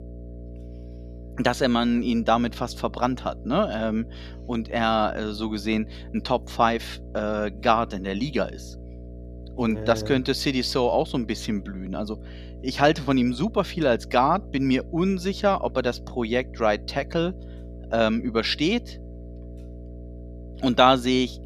dass er man ihn damit fast verbrannt hat ne? ähm, und er also so gesehen ein Top-5-Guard äh, in der Liga ist. Und äh. das könnte City So auch so ein bisschen blühen. Also ich halte von ihm super viel als Guard, bin mir unsicher, ob er das Projekt Right Tackle ähm, übersteht. Und da sehe ich